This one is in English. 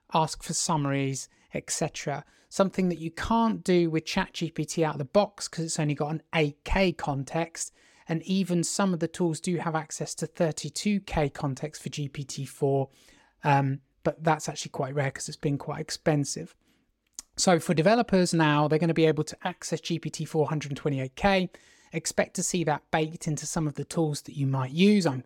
ask for summaries, etc. Something that you can't do with ChatGPT out of the box because it's only got an 8K context. And even some of the tools do have access to 32K context for GPT-4. Um, but that's actually quite rare because it's been quite expensive. So for developers now, they're going to be able to access GPT-428K Expect to see that baked into some of the tools that you might use. I'm